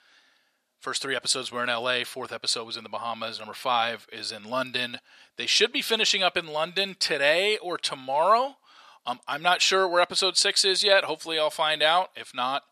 First three episodes were in LA. Fourth episode was in the Bahamas. Number five is in London. They should be finishing up in London today or tomorrow. Um, I'm not sure where episode six is yet. Hopefully, I'll find out. If not,